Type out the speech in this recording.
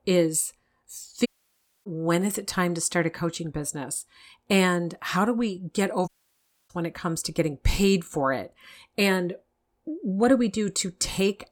is figuring when is it time to start a coaching business and how do we get over ourselves when it comes to getting paid for it? And what do we do to take